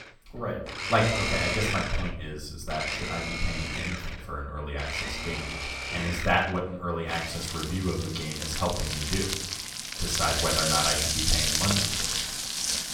Right. Like, okay, I guess my point is: is that should I be paying anything for an early access game? And is that what an early access review of a game is helping me do? Decide whether or not I should be paying money for this